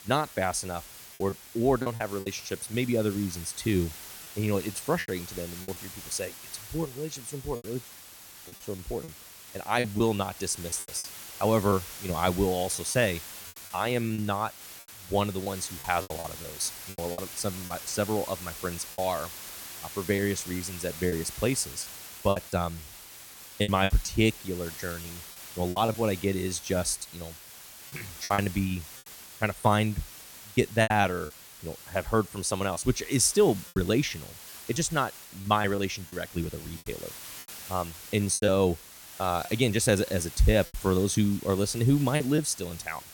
not fast enough, or or don't have relationships. Maybe other reasons too. And you know it's frustrating to them. And you'll hear people say it's important. Relationships are important. Relationships are important. And I will not dismiss this. However, you know I will also say I am not one of the ones who has a lot of those. You know a lot of, some of my, several of my friends are. Uh, for various reasons at various places, but um, in my particular journey, you know, a lot of what I get is just you know trying to be trying to find get that or you know have heard from someone else, which is still relational. It's just not my relation directly with a retailer. Um, and so uh, again, just as as a tip for those who are listening who might live still in town